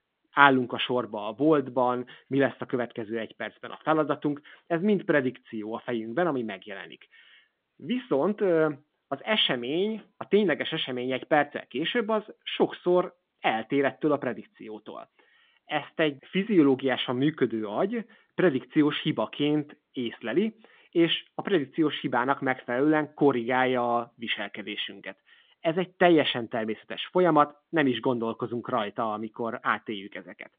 állunk a sorba a boltban, mi lesz a következő egy percben a feladatunk, ez mind predikció a fejünkben, ami megjelenik. Viszont az esemény, a tényleges esemény egy perccel később az sokszor eltérettől a predikciótól. Ezt egy fiziológiásan működő agy predikciós hibaként észleli, és a predikciós hibának megfelelően korrigálja a viselkedésünket. Ez egy teljesen természetes folyamat, nem is gondolkozunk rajta, amikor átéljük ezeket.